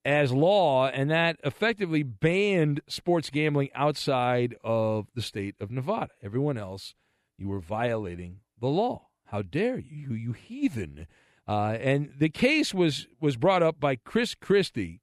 as law, and that effectively banned sports gambling outside of the state of Nevada. Everyone else, you were violating the law. How dare you, you, you heathen! Uh, and the case was, was brought up by Chris Christie,